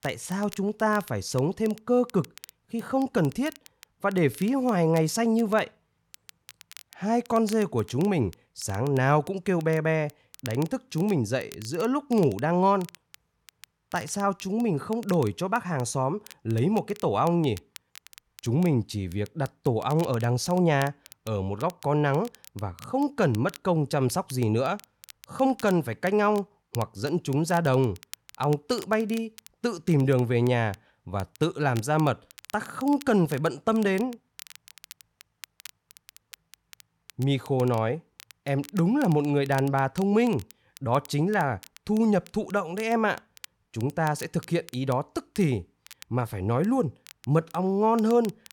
tại sao chúng ta phải sống thêm cơ cực khi không cần thiết và để phí hoài ngày xanh như vậy hai con dê của chúng mình sáng nào cũng kêu be be đánh thức chúng mình dậy giữa lúc ngủ đang ngon tại sao chúng mình không đổi cho bác hàng xóm lấy một cái tổ ong nhỉ chúng mình chỉ việc đặt tổ ong ở đằng sau nhà ở một góc có nắng và không cần mất công chăm sóc gì nữa không cần phải canh ong hoặc dẫn chúng ra đồng ong tự bay đi Tự tìm đường về nhà Và tự làm ra mật Ta không cần phải bận tâm đến Mi khô nói Em đúng là một người đàn bà thông minh Đó chính là thu nhập thụ động đấy em ạ Chúng ta sẽ thực hiện ý đó tức thì Mà phải nói luôn Mật ong ngon hơn